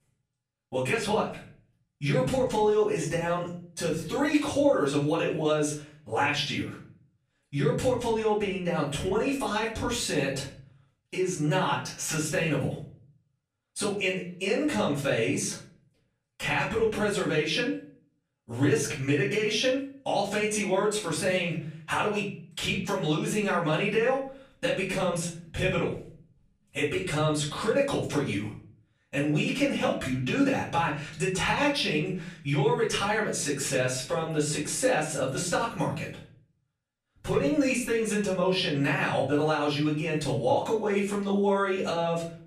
well, guess what? Your portfolio is down to three quarters of what it was last year. Your portfolio being down 25% is not sustainable. So, in income phase, capital preservation risk mitigation all fancy words for saying how do we keep from losing our money dale that becomes pivotal it becomes critical for you and we can help you do that by detaching your retirement success from the success of the stock market putting these things into motion now that allows you again to walk away from the worry of